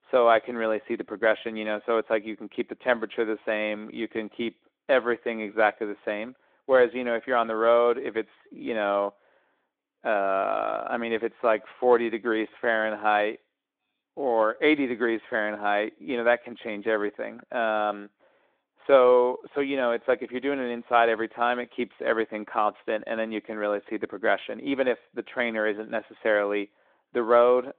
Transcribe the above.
so I can really see the progression. You know, so it's like you can keep the temperature the same, you can keep everything exactly the same whereas you know if you're on the road if it's you know uh, i mean if it's like 40 degrees fahrenheit or 80 degrees fahrenheit you know that can change everything um, so so you know it's like if you're doing it inside every time it keeps everything constant and then you can really see the progression even if the trainer isn't necessarily the road